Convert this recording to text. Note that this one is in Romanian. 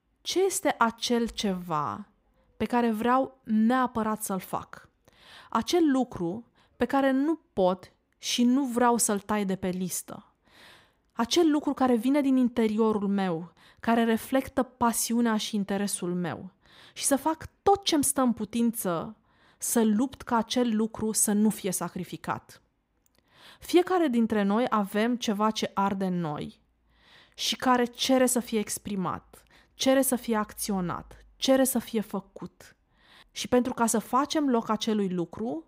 Ce este acel ceva pe care vreau neapărat să-l fac? Acel lucru pe care nu pot și nu vreau să-l tai de pe listă acel lucru care vine din interiorul meu, care reflectă pasiunea și interesul meu și să fac tot ce-mi stă în putință să lupt ca acel lucru să nu fie sacrificat. Fiecare dintre noi avem ceva ce arde în noi și care cere să fie exprimat, cere să fie acționat, cere să fie făcut. Și pentru ca să facem loc acelui lucru,